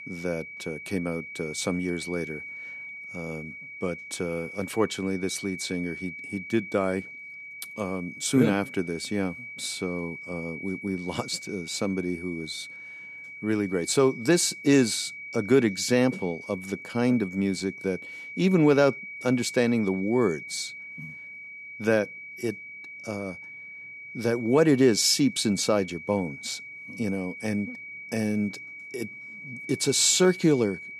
that uh, came out uh, some years later. Um, but uh, unfortunately, this lead singer, he he did die um, soon really? after this, yeah. So uh, we we lost uh, somebody who was really great. So this is. A good example of the kind of music that, even without understanding the words, mm-hmm. that it, uh, that what it is seeps inside your bones, mm-hmm. you know, and and it, it's a circular.